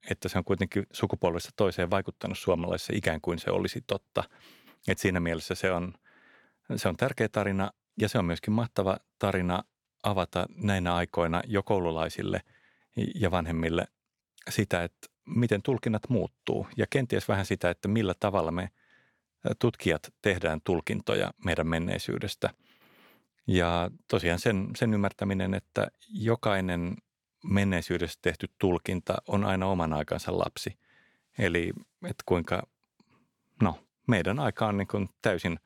että se on kuitenkin sukupolvissa toiseen vaikuttanut suomalaisessa ikään kuin se olisi totta. Et siinä mielessä se on, se on tärkeä tarina, ja se on myöskin mahtava tarina avata näinä aikoina jo koululaisille ja vanhemmille sitä, että miten tulkinnat muuttuu, ja kenties vähän sitä, että millä tavalla me tutkijat tehdään tulkintoja meidän menneisyydestä. Ja tosiaan sen, sen, ymmärtäminen, että jokainen menneisyydestä tehty tulkinta on aina oman aikansa lapsi. Eli että kuinka no, meidän aika on niin kuin täysin